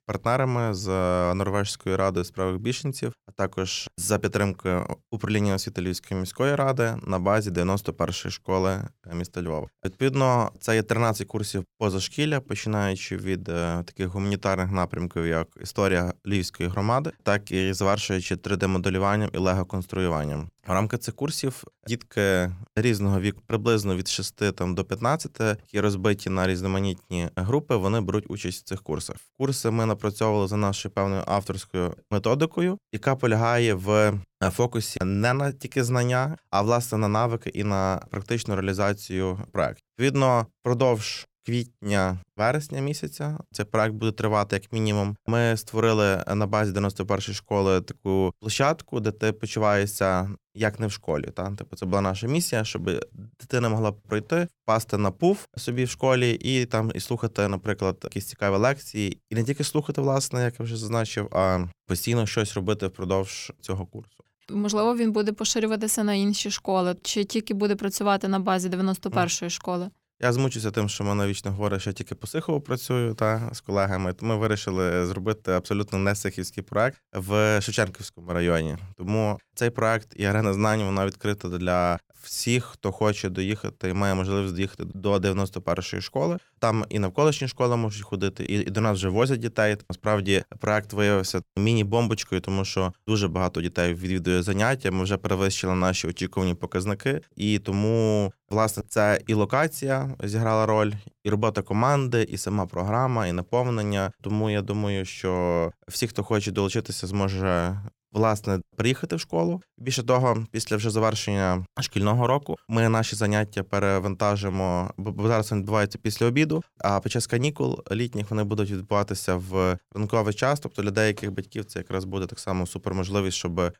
партнерами з Норвежської ради справих біженців, а також за підтримки управління освіти Львівської міської ради на базі 91-ї школи міста Львова. Відповідно, це є 13 курсів позашкілля, починаючи від таких гуманітарних напрямків, як історія Львівської громади, так і завершуючи 3 d моделюванням і лего конструюванням. В рамках цих курсів дітки різного віку приблизно від 6 там до 15, які розбиті на різноманітні групи, вони беруть участь в цих курсах. В курси ми напрацьовували за нашою певною авторською методикою, яка полягає в фокусі не на тільки знання, а власне на навики і на практичну реалізацію проектів впродовж. Квітня, вересня місяця. Цей проект буде тривати як мінімум. Ми створили на базі 91-ї школи таку площадку, де ти почуваєшся як не в школі. Та Типу, це була наша місія, щоб дитина могла пройти впасти на пуф собі в школі і там і слухати, наприклад, якісь цікаві лекції, і не тільки слухати, власне, як я вже зазначив, а постійно щось робити впродовж цього курсу. Можливо, він буде поширюватися на інші школи чи тільки буде працювати на базі 91-ї школи. Mm. Я змучуся тим, що говорить, що я тільки посихово працюю та з колегами. Тому вирішили зробити абсолютно несихівський проект в Шевченківському районі. Тому цей проект і арена знань вона відкрита для всіх, хто хоче доїхати і має можливість доїхати до 91-ї школи. Там і навколишні школи можуть ходити, і, і до нас вже возять дітей. Насправді проект виявився міні-бомбочкою, тому що дуже багато дітей відвідує заняття. Ми вже перевищили наші очікувані показники, і тому. Власне, це і локація зіграла роль, і робота команди, і сама програма, і наповнення. Тому я думаю, що всі, хто хоче долучитися, зможе. Власне, приїхати в школу більше того, після вже завершення шкільного року. Ми наші заняття перевантажимо, бо зараз відбуваються після обіду. А під час канікул літніх вони будуть відбуватися в ранковий час. Тобто для деяких батьків це якраз буде так само суперможливість, щоб